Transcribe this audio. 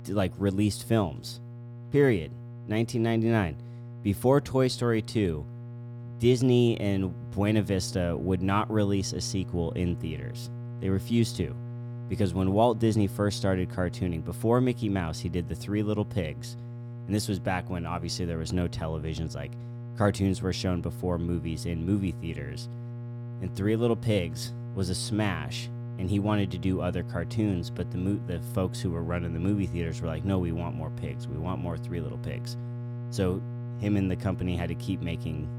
like released films period 1999 before Toy Story Two, Disney and Buena Vista would not release a sequel in theaters. They refused to, because when Walt Disney first started cartooning, before Mickey Mouse, he did the Three Little Pigs, and this was back when obviously there was no televisions. Like cartoons were shown before movies in movie theaters, and Three Little Pigs was a smash, and he wanted to do other cartoons, but the mo- the folks who were running the movie theaters were like, "No, we want more pigs. We want more Three Little Pigs," so. Him and the company had to keep making